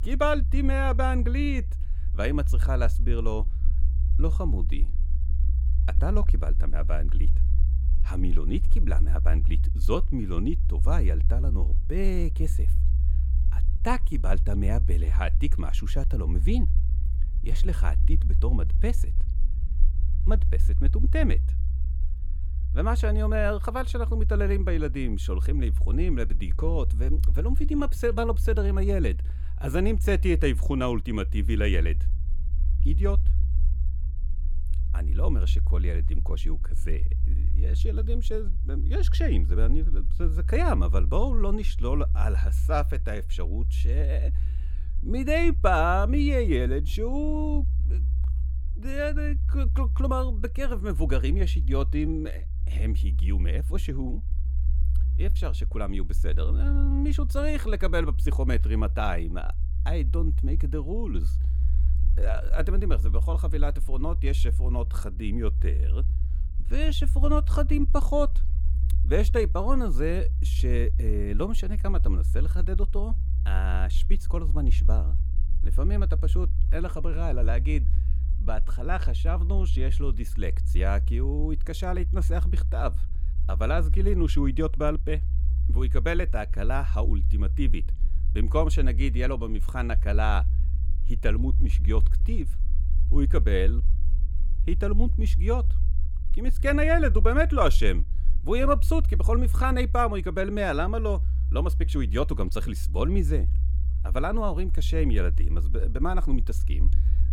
קיבלתי 100 באנגלית. והאמא צריכה להסביר לו, לא חמודי, אתה לא קיבלת מהבאנגלית. המילונית קיבלה מהבאנגלית, זאת מילונית טובה, היא עלתה לנו הרבה כסף. אתה קיבלת מהבלה העתיק משהו שאתה לא מבין. יש לך עתיד בתור מדפסת. מדפסת מטומטמת. ומה שאני אומר, חבל שאנחנו מתעללים בילדים, שולחים לאבחונים, לבדיקות, ו- ולא מבינים מה לא בסדר עם הילד. אז אני המצאתי את האבחון האולטימטיבי לילד. אידיוט. אני לא אומר שכל ילד עם קושי הוא כזה. יש ילדים ש... יש קשיים, זה, זה... זה... זה קיים, אבל בואו לא נשלול על הסף את האפשרות ש... מדי פעם יהיה ילד שהוא... כל... כלומר, בקרב מבוגרים יש אידיוטים, הם הגיעו מאיפה שהוא. אי אפשר שכולם יהיו בסדר. מישהו צריך לקבל בפסיכומטרי 200. I don't make the rules. אתם יודעים איך זה, בכל חבילת עפרונות יש עפרונות חדים יותר, ויש עפרונות חדים פחות. ויש את העיפרון הזה, שלא משנה כמה אתה מנסה לחדד אותו, השפיץ כל הזמן נשבר. לפעמים אתה פשוט, אין לך ברירה אלא להגיד, בהתחלה חשבנו שיש לו דיסלקציה, כי הוא התקשה להתנסח בכתב. אבל אז גילינו שהוא אידיוט בעל פה. והוא יקבל את ההקלה האולטימטיבית. במקום שנגיד יהיה לו במבחן הקלה התעלמות משגיאות כתיב, הוא יקבל התעלמות משגיאות. כי מסכן הילד, הוא באמת לא אשם. והוא יהיה מבסוט, כי בכל מבחן אי פעם הוא יקבל 100, למה לא? לא מספיק שהוא אידיוט, הוא גם צריך לסבול מזה. אבל לנו ההורים קשה עם ילדים, אז במה אנחנו מתעסקים?